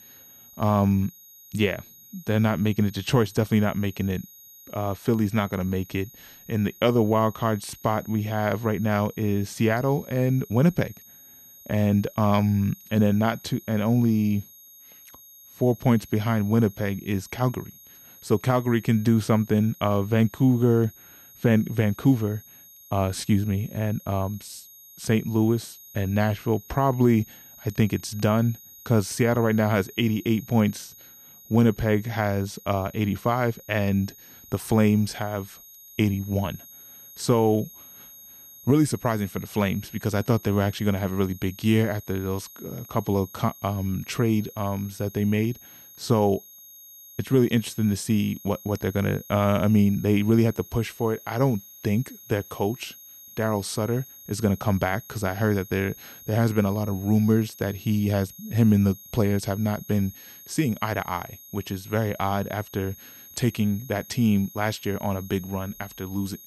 Um, yeah, they're not making it. Detroit's definitely not making it. Uh, Philly's not going to make it. And the other wild card spot we have right now is Seattle and Winnipeg, and um, and then not to and only four points behind Winnipeg is Calgary, so Calgary can do something. Uh, Vancouver, Van- Vancouver, uh, excuse me, and um, Saint Louis. And Nashville, probably, I think it's done because Seattle right now has 88 points, Winnipeg has uh, 85, and the Flames have 81. So, really surprising for the Flames because I thought they were actually going to have a really big year after those uh, couple of um, trade ums that they made. So, it's really interesting to see what what they're going to. Uh, I mean, they really have to push for it. I don't think their coach daryl sutter is going to come back because i heard that there there has been a lot of rumors that he has him and the players have not been seeing eye to eye which is very odd after taking that team last year on a big run after losing